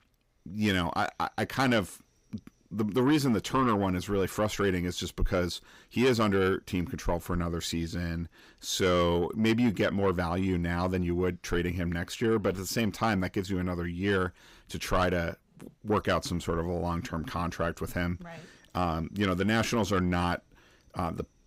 you know, I, I kind of. The, the reason the Turner one is really frustrating is just because he is under team control for another season. So maybe you get more value now than you would trading him next year. But at the same time, that gives you another year to try to work out some sort of a long term contract with him. Right. Um, you know, the Nationals are not. Uh, the,